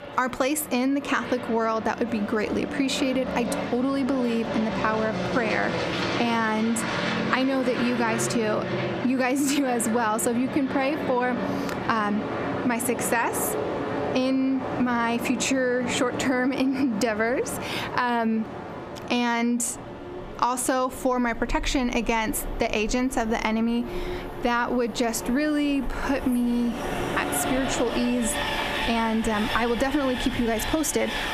our place in the catholic world that would be greatly appreciated i totally believe in the power of prayer and i know that you guys too you guys do as well so if you can pray for um, my success in my future short-term endeavors um, and also for my protection against the agents of the enemy that would just really put me at spiritual ease and um, I will definitely keep you guys posted